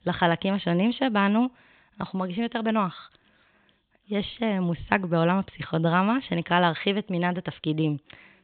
לחלקים השונים שבנו, אנחנו מרגישים יותר בנוח. יש uh, מושג בעולם הפסיכודרמה שנקרא להרחיב את מנעד התפקידים.